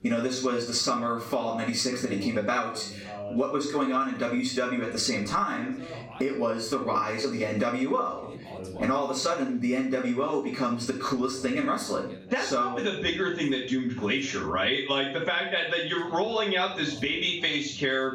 You know, this was the summer, fall of 96 that he came about. What was going on in WCW at the same time? It was the rise of the NWO. And all of a sudden, the NWO becomes the coolest thing in wrestling. That's so, probably the bigger thing that doomed Glacier, right? Like the fact that, that you're rolling out this babyface